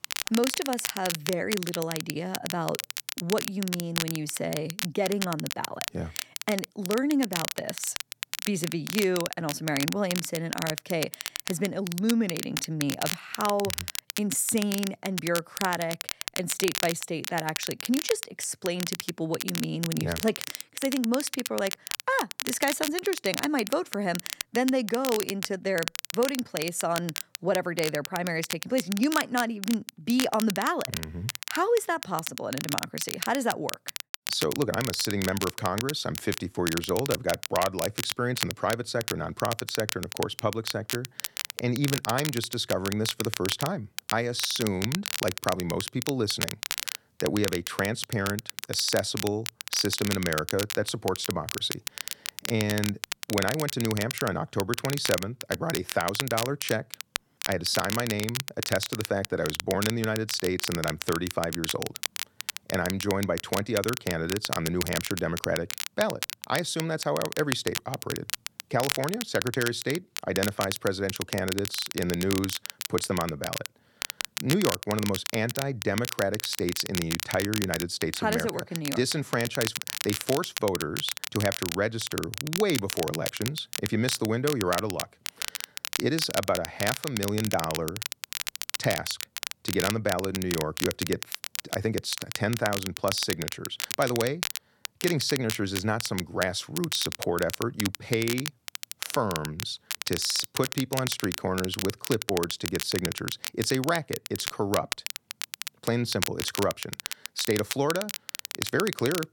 Most of us have very little idea about what you mean when you say getting on the ballot. Yeah. And learning about this vis a vis you and also Marion Williamson and RFK has been illuminating to me of how mm-hmm. insane and bureaucratic and state by state that actually can you just explain to people what you mean when you yeah. like because I think most people are like, ah, this guy sounds interesting. I might vote for him. Then they go into their voting place on whatever day their primary is taking place and you might not even be on the ballot. Mm-hmm. How is that possible in a democracy? How does that work? So, look, I'm a sitting member of Congress. I'm 54 years old. I've got broad life experience in the private sector, nonprofit sector, and of course, public sector. And even I'm just discovering this for the first time. I assumed, like probably most people listening, that we have a transparent, accessible system in America that supports democracy. And when I went to New Hampshire on October 27th, I brought a $1,000 check. I had to sign my name, attest to the fact that I was born in the United States, and that I'm 35 years old. And I'm joined by 20 other candidates on the New Hampshire Democratic ballot. I assume that's how every state operated. California Secretary of State identifies presidential candidates in the news, puts them on the ballot. New York, one of the most anti-democratic states in the entire United States. How of America. does it work in New York? Disenfranchise. They force voters to have to register way before elections. If you miss the window, you're out of luck. It is about a half a million dollar task to get on the ballot in New York. You have to get, I think it's 10,000 plus signatures. By the way, getting signatures is not some grassroots support effort. You pay firms to put people on street corners with clipboards to get signatures. It's a racket. It's corrupt. Plain and simple, it's corruption. State of Florida, it's very clear